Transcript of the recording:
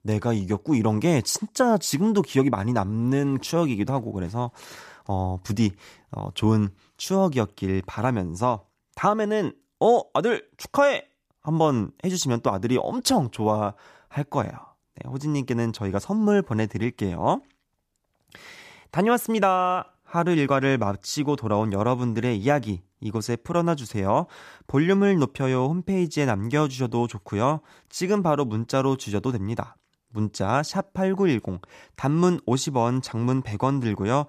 내가 이겼고 이런 게 진짜 지금도 기억이 많이 남는 추억이기도 하고 그래서 어 부디 어 좋은 추억이었길 바라면서 다음에는 어 아들 축하해 한번 해 주시면 또 아들이 엄청 좋아할 거예요. 네, 호진 님께는 저희가 선물 보내 드릴게요. 다녀왔습니다. 하루 일과를 마치고 돌아온 여러분들의 이야기 이곳에 풀어놔 주세요. 볼륨을 높여요. 홈페이지에 남겨주셔도 좋고요. 지금 바로 문자로 주셔도 됩니다. 문자 #8910, 단문 50원, 장문 100원 들고요.